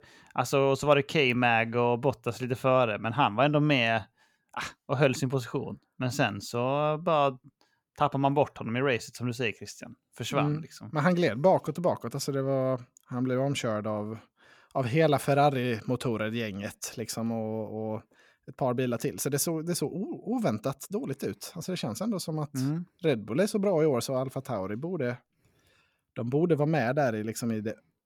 Alltså och så var det K-Mag och Bottas lite före. Men han var ändå med och höll sin position. Men sen så bara tappade man bort honom i racet som du säger Christian. Försvann mm, liksom. Men han gled bakåt och bakåt. Alltså det var... Han blev omkörd av, av hela Ferrari-motorer-gänget. Liksom, och, och ett par bilar till, så det såg, det såg oväntat dåligt ut. Alltså det känns ändå som att mm. Red Bull är så bra i år så Alfa Tauri borde, de borde vara med där i, liksom i the